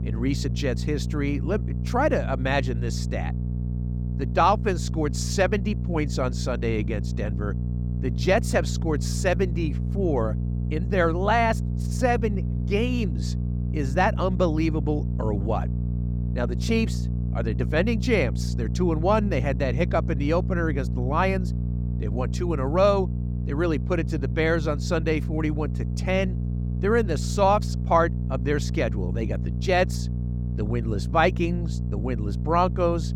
in recent Jets history. Let me try to imagine this stat. The Dolphins scored 70 points on Sunday against Denver. The Jets have scored 74 in their last seven games. Is that unbelievable or what? Now the Chiefs are the defending champs. They're two and one. They had that hiccup in the opener against the Lions. They've won two in a row. They really put it to the Bears on Sunday, 41-10. to 10. They're in the softs part of their schedule. They got the Jets, the windless Vikings, the Windless Broncos.